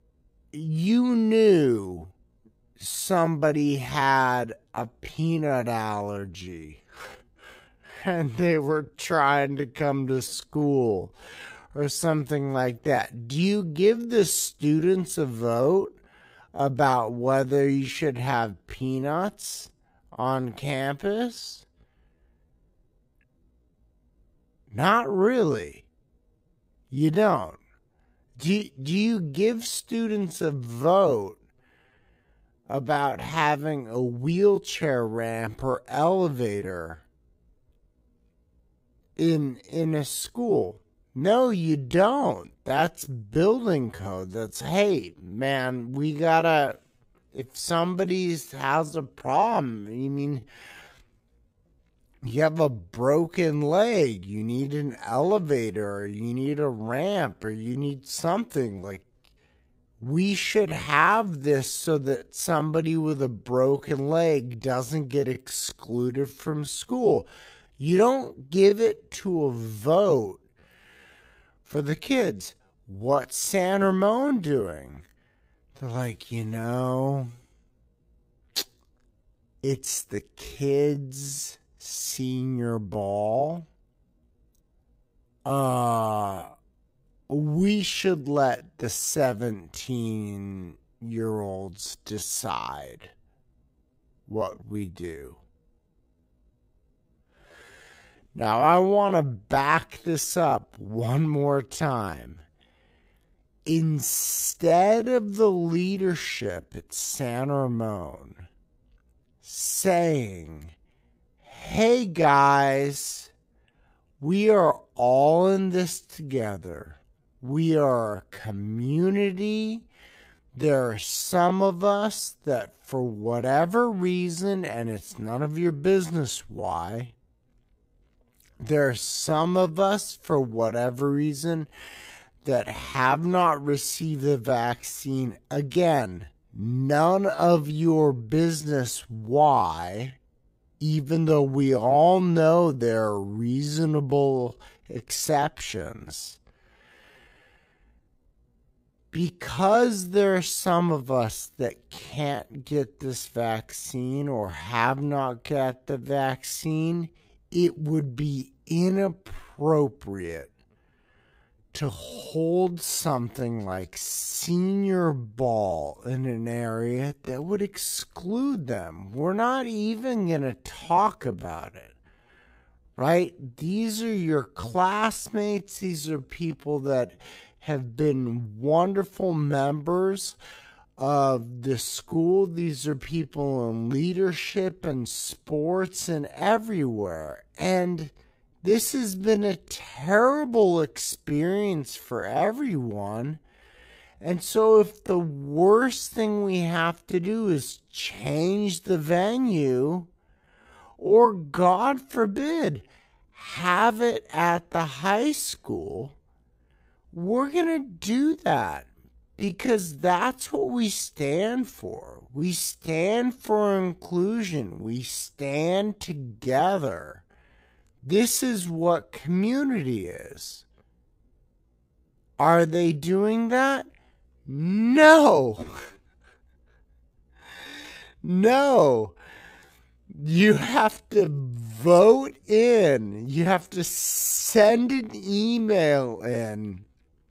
you knew somebody had a peanut allergy, And they were trying to come to school or something like that. Do you give the students a vote about whether you should have peanuts on campus? Not really. You don't. Do, do you give students a vote about having a wheelchair ramp or elevator in in a school? No, you don't. That's building code. That's, hey, man, we got to, if somebody has a problem, you I mean, you have a broken leg, you need an elevator, or you need a ramp, or you need something like, we should have this so that somebody with a broken leg doesn't get excluded from school. You don't give it to a vote for the kids. What's San Ramon doing? They're like, you know, it's the kids' senior ball. Uh, we should let the 17 year olds decide what we do. Now, I want to back this up one more time. Instead of the leadership at San Ramon saying, hey guys, we are all in this together. We are a community. There are some of us that, for whatever reason, and it's none of your business why, there are some of us, for whatever reason, that have not received the vaccine. Again, none of your business why, even though we all know there are reasonable exceptions. Because there are some of us that can't get this vaccine or have not got the vaccine, it would be inappropriate to hold something like senior ball in an area that would exclude them. We're not even going to talk about it. Right? These are your classmates. These are people that have been wonderful members of the school. These are people in leadership and sports and everywhere. And this has been a terrible experience for everyone. And so, if the worst thing we have to do is change the venue or, God forbid, have it at the high school, we're going to do that because that's what we stand for. We stand for inclusion. We stand together. This is what community is. Are they doing that? No. no. You have to vote in. You have to send an email in